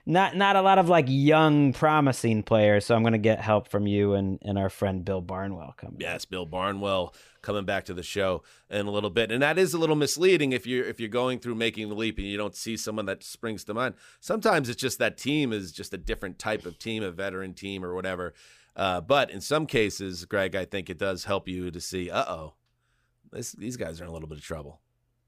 Not, not a lot of, like, young, promising players. So I'm going to get help from you and, and our friend Bill Barnwell. Coming. Yes, Bill Barnwell coming back to the show in a little bit. And that is a little misleading if you're, if you're going through making the leap and you don't see someone that springs to mind. Sometimes it's just that team is just a different type of team, a veteran team or whatever. Uh, but in some cases, Greg, I think it does help you to see, uh-oh, this, these guys are in a little bit of trouble.